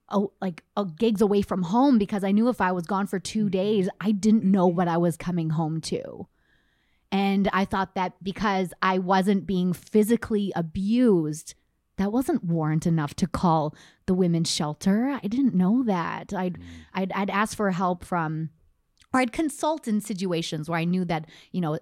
a, like a gigs away from home because i knew if i was gone for 2 days i didn't know what i was coming home to and i thought that because i wasn't being physically abused that wasn't warrant enough to call the women's shelter i didn't know that I'd, mm-hmm. I'd I'd, ask for help from or i'd consult in situations where i knew that you know